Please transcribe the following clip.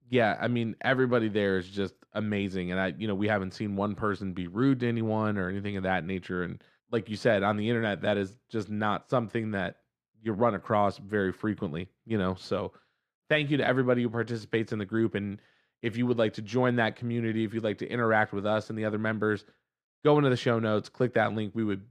Yeah, I mean everybody there is just amazing and I you know, we haven't seen one person be rude to anyone or anything of that nature and like you said, on the internet that is just not something that you run across very frequently, you know. So, thank you to everybody who participates in the group. And if you would like to join that community, if you'd like to interact with us and the other members, go into the show notes, click that link. We would